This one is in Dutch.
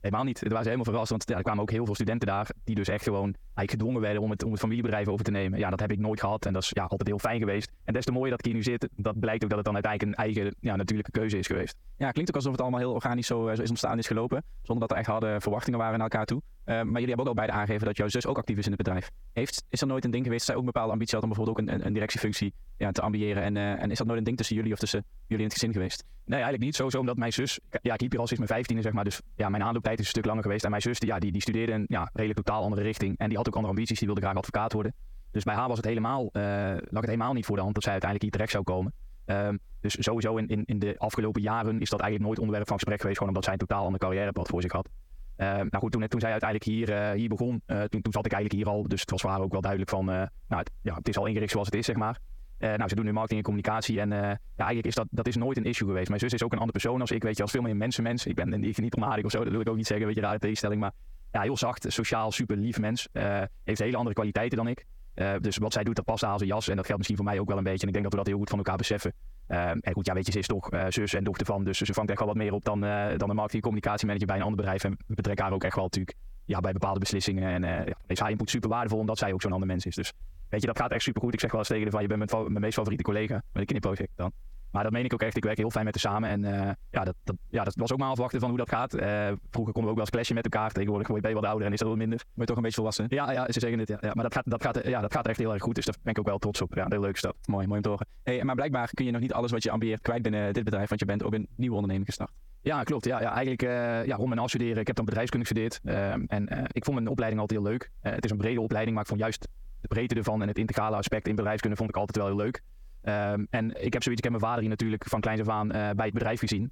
helemaal niet. Het waren ze helemaal verrast, want ja, er kwamen ook heel veel studenten daar. Die dus echt gewoon eigenlijk gedwongen werden om het, om het familiebedrijf over te nemen. Ja, dat heb ik nooit gehad. En dat is ja, altijd heel fijn geweest. En des te mooier dat ik hier nu zit, dat blijkt ook dat het dan uiteindelijk een eigen ja, natuurlijke keuze is geweest. Ja, klinkt ook alsof het allemaal heel organisch zo, zo is ontstaan en is gelopen zonder dat er echt harde verwachtingen waren naar elkaar toe. Uh, maar jullie hebben ook al beide aangegeven... dat jouw zus ook actief is in het bedrijf. Heeft, is er nooit een ding geweest dat zij ook een bepaalde ambitie had... om bijvoorbeeld ook een, een, een directiefunctie ja, te ambiëren? En, uh, en is dat nooit een ding tussen jullie of tussen jullie in het gezin geweest? Nee, eigenlijk niet. Sowieso omdat mijn zus... Ja, ik liep hier al sinds mijn vijftiende, zeg maar... Dus ja, mijn aanlooptijd is een stuk langer geweest en mijn zus die, ja, die, die studeerde in een ja, redelijk totaal andere richting. En die had ook andere ambities, die wilde graag advocaat worden. Dus bij haar was het helemaal, uh, lag het helemaal niet voor de hand dat zij uiteindelijk hier terecht zou komen. Um, dus sowieso in, in, in de afgelopen jaren is dat eigenlijk nooit onderwerp van gesprek geweest, gewoon omdat zij een totaal ander carrièrepad voor zich had. Uh, nou goed, toen, toen zij uiteindelijk hier, uh, hier begon, uh, toen, toen zat ik eigenlijk hier al. Dus het was voor haar ook wel duidelijk van, uh, nou het, ja, het is al ingericht zoals het is, zeg maar. Uh, nou, ze doet nu marketing en communicatie en uh, ja, eigenlijk is dat, dat is nooit een issue geweest. Mijn zus is ook een andere persoon als ik, weet je, als veel meer een mensenmens. Ik ben, ik geniet of zo, dat wil ik ook niet zeggen, een beetje een rare tegenstelling. Maar ja, heel zacht, sociaal, super lief mens. Uh, heeft hele andere kwaliteiten dan ik. Uh, dus wat zij doet, dat past haar als een jas. En dat geldt misschien voor mij ook wel een beetje. En ik denk dat we dat heel goed van elkaar beseffen. Uh, en goed, ja, weet je, ze is toch uh, zus en dochter van. Dus ze vangt echt wel wat meer op dan, uh, dan een marketingcommunicatiemanager bij een ander bedrijf. En we betrekken haar ook echt wel natuurlijk ja, bij bepaalde beslissingen. En uh, ja, is haar input super waardevol omdat zij ook zo'n ander mens is. Dus, weet je, dat gaat echt super goed. Ik zeg wel eens tegen de van je bent mijn meest favoriete collega. met een knipoog ik dan. Maar dat meen ik ook echt. Ik werk heel fijn met de samen. En uh, ja, dat, dat, ja, dat was ook maar afwachten van hoe dat gaat. Uh, vroeger konden we ook wel eens clashen met elkaar. Tegenwoordig ben je wat ouder en is dat wat minder. Word je toch een beetje volwassen. Ja, ja, ze zeggen dit, ja. ja. Maar dat gaat, dat, gaat, ja, dat gaat echt heel erg goed. Dus daar ben ik ook wel trots op. Ja, een heel leuk is dat. Mooi om te horen. Hey, maar blijkbaar kun je nog niet alles wat je ambieert kwijt binnen dit bedrijf. Want je bent ook een nieuwe onderneming gestart. Ja, klopt. Ja, ja. Eigenlijk rond uh, ja, mijn afstuderen, ik heb dan bedrijfskunde gestudeerd uh, en uh, ik vond mijn opleiding altijd heel leuk. Uh, het is een brede opleiding, maar ik vond juist de breedte ervan en het integrale aspect in bedrijfskunde vond ik altijd wel heel leuk. Uh, en ik heb zoiets, ik heb mijn vader hier natuurlijk van kleins af aan uh, bij het bedrijf gezien.